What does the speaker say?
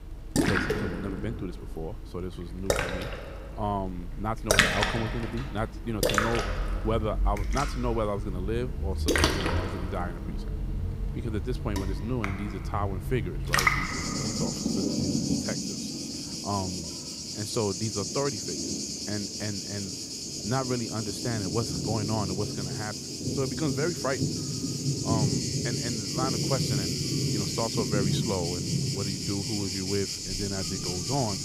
because 'cause I've never been through this before, so this was new for me. Um, not to know what the outcome was gonna be, not you know, to know whether I not to know whether I was gonna live or so, you know, or I was gonna die in a precinct. Because at this point when it's new, and these are towering figures, right? These are police officers, these are detectives. Um, and so these are authority figures and and, and not really understanding what's going on and what's gonna happen. So it becomes very frightening. Um and the and line of questioning you know, starts off very slow and what do you do? Who was you with? And then as it goes on,